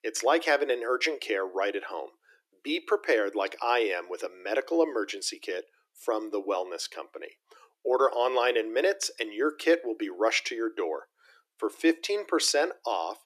It's like having an urgent care right at home. Be prepared like I am with a medical emergency kit from the wellness company. Order online in minutes and your kit will be rushed to your door. For 15% off,